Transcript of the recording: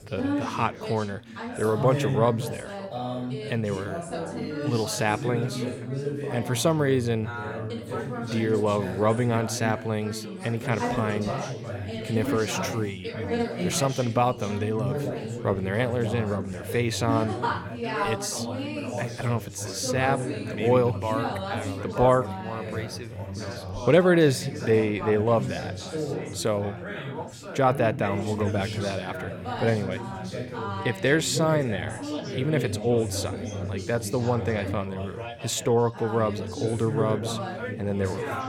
the, the hot corner. There were a bunch of rubs there. And they were little saplings. And for some reason deer love rubbing on saplings. Any kind of pine coniferous tree. Mm-hmm. There's something about them they love rubbing their antlers in, rubbing their face on. It's I, I don't know if it's the sap, the Maybe oil. The bark. I don't know. The, the bark. bark is more abrasive. Who knows? Whatever it is, they they love that. So Jot that down. We'll go back to that after. But anyway, if there's sign there, even if it's old sign, like that's the one thing I found. There were historical rubs, like older rubs, and then there were